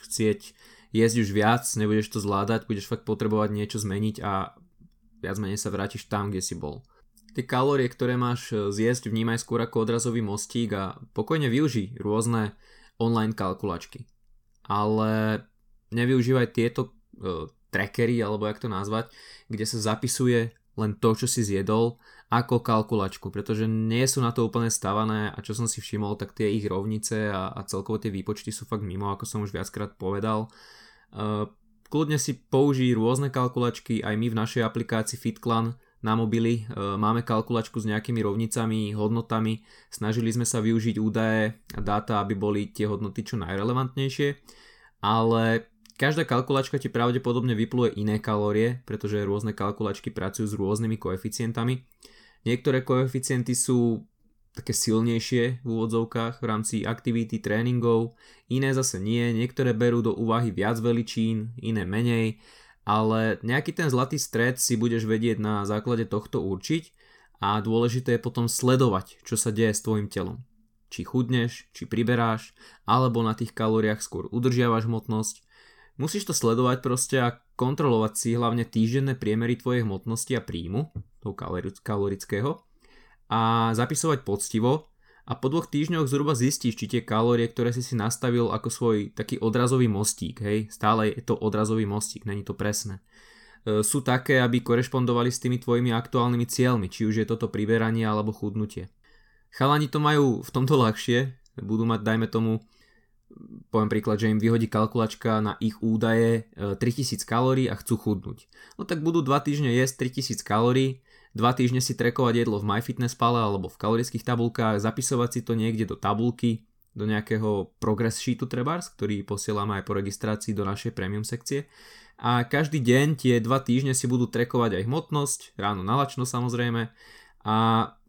chcieť jezdi už viac, nebudeš to zvládať, budeš fakt potrebovať niečo zmeniť a viac menej sa vrátiš tam, kde si bol. Tie kalórie, ktoré máš zjesť vnímaj skôr ako odrazový mostík a pokojne využij rôzne online kalkulačky. Ale nevyužívaj tieto uh, trackery, alebo jak to nazvať, kde sa zapisuje len to, čo si zjedol, ako kalkulačku. Pretože nie sú na to úplne stavané a čo som si všimol, tak tie ich rovnice a, a celkovo tie výpočty sú fakt mimo, ako som už viackrát povedal Kľudne si použij rôzne kalkulačky, aj my v našej aplikácii FitClan na mobily máme kalkulačku s nejakými rovnicami, hodnotami, snažili sme sa využiť údaje a dáta, aby boli tie hodnoty čo najrelevantnejšie, ale každá kalkulačka ti pravdepodobne vypluje iné kalórie, pretože rôzne kalkulačky pracujú s rôznymi koeficientami. Niektoré koeficienty sú také silnejšie v úvodzovkách v rámci aktivity, tréningov, iné zase nie, niektoré berú do úvahy viac veličín, iné menej, ale nejaký ten zlatý stred si budeš vedieť na základe tohto určiť a dôležité je potom sledovať, čo sa deje s tvojim telom. Či chudneš, či priberáš, alebo na tých kalóriách skôr udržiavaš hmotnosť. Musíš to sledovať proste a kontrolovať si hlavne týždenné priemery tvojej hmotnosti a príjmu, toho kalorického, a zapisovať poctivo a po dvoch týždňoch zhruba zistíš, či tie kalórie, ktoré si si nastavil ako svoj taký odrazový mostík, hej, stále je to odrazový mostík, není to presné, sú také, aby korešpondovali s tými tvojimi aktuálnymi cieľmi, či už je toto priberanie alebo chudnutie. Chalani to majú v tomto ľahšie, budú mať, dajme tomu, poviem príklad, že im vyhodí kalkulačka na ich údaje 3000 kalórií a chcú chudnúť. No tak budú 2 týždne jesť 3000 kalórií, Dva týždne si trekovať jedlo v MyFitnessPal alebo v kalorických tabulkách, zapisovať si to niekde do tabulky, do nejakého progress sheetu Trebars, ktorý posielam aj po registrácii do našej premium sekcie. A každý deň tie dva týždne si budú trekovať aj hmotnosť, ráno nalačno samozrejme. A